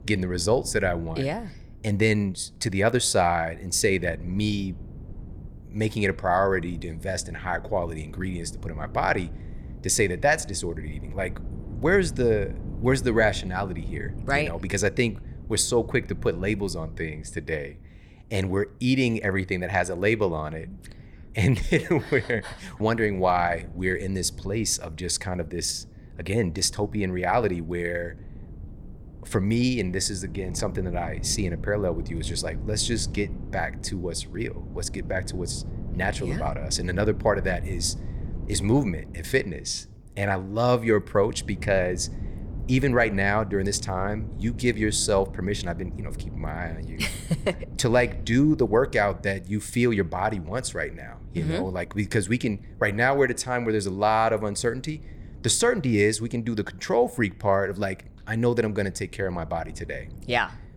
getting the results that I want. Yeah, and then to the other side and say that me making it a priority to invest in high quality ingredients to put in my body. To say that that's disordered eating, like, where's the where's the rationality here? Right. You know? Because I think we're so quick to put labels on things today, and we're eating everything that has a label on it, and then we're wondering why we're in this place of just kind of this again dystopian reality. Where, for me, and this is again something that I see in a parallel with you, is just like let's just get back to what's real. Let's get back to what's natural yeah. about us. And another part of that is. Is movement and fitness, and I love your approach because even right now during this time, you give yourself permission. I've been, you know, keeping my eye on you to like do the workout that you feel your body wants right now. You mm-hmm. know, like because we can right now. We're at a time where there's a lot of uncertainty. The certainty is we can do the control freak part of like I know that I'm going to take care of my body today. Yeah,